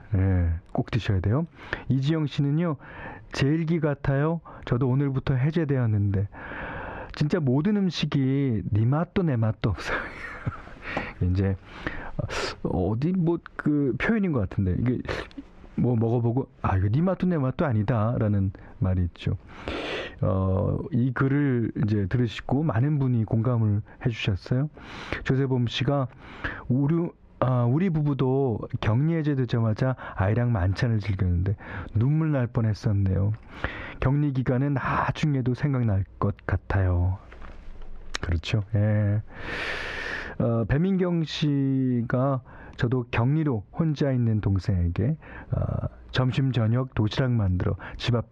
예. 꼭 드셔야 돼요. 이지영 씨는요, 제일기 같아요. 저도 오늘부터 해제되었는데 진짜 모든 음식이 니 맛도 내 맛도 없어요. 이제 어디 뭐그 표현인 것 같은데 이게 뭐 먹어보고 아 이거 니 맛도 내 맛도 아니다라는 말이 있죠. 어, 이 글을 이제 들으시고 많은 분이 공감을 해주셨어요. 조세범 씨가 우리 아, 우리 부부도 격리해제 되자마자 아이랑 만찬을 즐겼는데 눈물 날 뻔했었네요. 격리 기간은 나중에도 생각날 것 같아요. 그렇죠. 예. 어, 배민경 씨가 저도 격리로 혼자 있는 동생에게 어, 점심 저녁 도시락 만들어 집